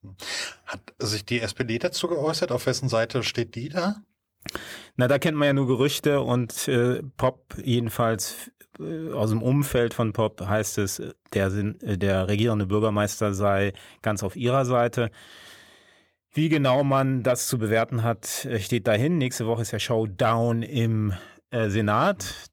Hat sich die SPD dazu geäußert, auf wessen Seite steht die da? Na, da kennt man ja nur Gerüchte und äh, Pop jedenfalls äh, aus dem Umfeld von Pop heißt es, der der regierende Bürgermeister sei ganz auf ihrer Seite. Wie genau man das zu bewerten hat, steht dahin. Nächste Woche ist ja Showdown im äh, Senat.